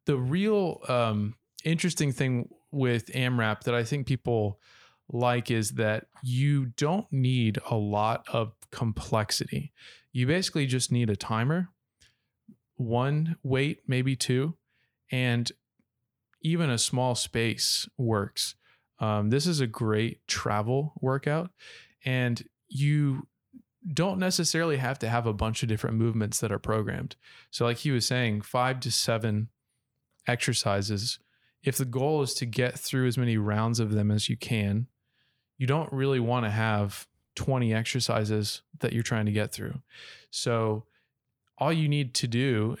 The real um, interesting thing with AMRAP that I think people like, is that you don't need a lot of complexity. You basically just need a timer, one weight, maybe two, and even a small space works. Um, this is a great travel workout, and you don't necessarily have to have a bunch of different movements that are programmed. So, like he was saying, five to seven exercises, if the goal is to get through as many rounds of them as you can. You don't really want to have 20 exercises that you're trying to get through. So, all you need to do,